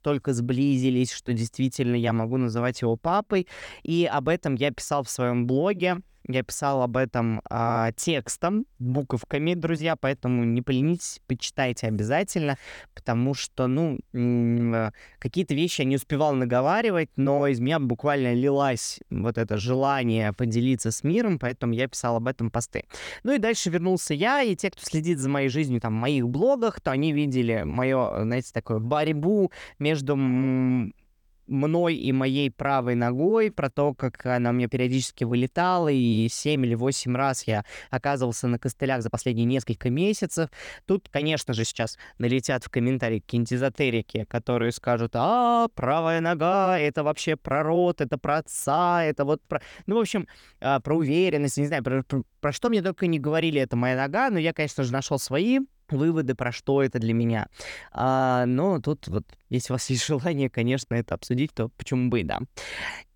сблизились, что действительно я могу называть его папой. И об этом я писал в своем блоге. Я писал об этом э, текстом, буковками, друзья, поэтому не поленитесь, почитайте обязательно, потому что, ну, э, какие-то вещи я не успевал наговаривать, но из меня буквально лилась вот это желание поделиться с миром, поэтому я писал об этом посты. Ну и дальше вернулся я, и те, кто следит за моей жизнью там в моих блогах, то они видели мою, знаете, такую борьбу между... М- мной и моей правой ногой про то, как она у меня периодически вылетала, и 7 или 8 раз я оказывался на костылях за последние несколько месяцев. Тут, конечно же, сейчас налетят в комментарии какие эзотерики, которые скажут: а правая нога это вообще про рот, это про отца это вот про ну, в общем, про уверенность, не знаю, про, про, про что мне только не говорили, это моя нога, но я, конечно же, нашел свои. Выводы, про что это для меня. А, но тут, вот, если у вас есть желание, конечно, это обсудить, то почему бы и да.